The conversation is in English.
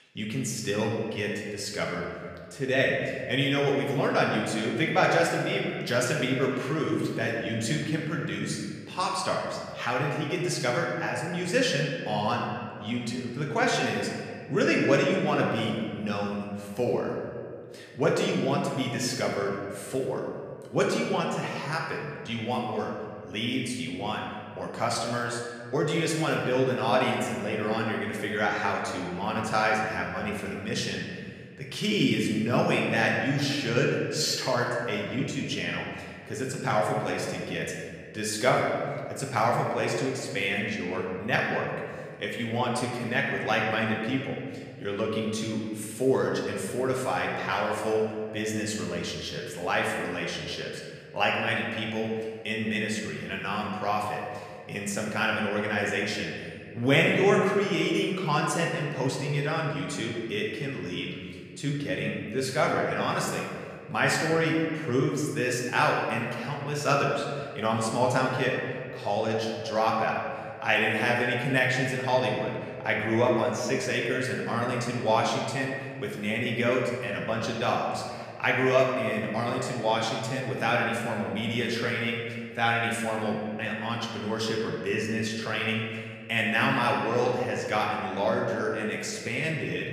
you can still get discovered today. And you know what we've learned on YouTube? Think about Justin Bieber. Justin Bieber proved that YouTube can produce pop stars. How did he get discovered as a musician on YouTube? So the question is really, what do you wanna be known for? What do you want to be discovered for? What do you want to happen? Do you want more leads? Do you want more customers? Or do you just want to build an audience and later on you're going to figure out how to monetize and have money for the mission? The key is knowing that you should start a YouTube channel because it's a powerful place to get discovered, it's a powerful place to expand your network. If you want to connect with like minded people, you're looking to forge and fortify powerful business relationships, life relationships, like minded people in ministry, in a nonprofit, in some kind of an organization. When you're creating content and posting it on YouTube, it can lead to getting discovered. And honestly, my story proves this out and countless others. You know, I'm a small town kid, college dropout. I didn't have any connections in Hollywood. I grew up on six acres in Arlington, Washington, with Nanny Goat and a bunch of dogs. I grew up in Arlington, Washington without any formal media training, without any formal entrepreneurship or business training. And now my world has gotten larger and expanded